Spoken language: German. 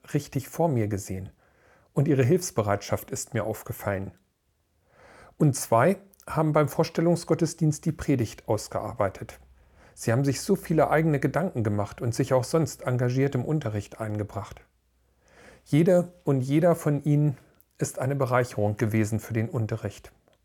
richtig vor mir gesehen. Und ihre Hilfsbereitschaft ist mir aufgefallen. Und zwei haben beim Vorstellungsgottesdienst die Predigt ausgearbeitet. Sie haben sich so viele eigene Gedanken gemacht und sich auch sonst engagiert im Unterricht eingebracht. Jede und jeder von ihnen ist eine Bereicherung gewesen für den Unterricht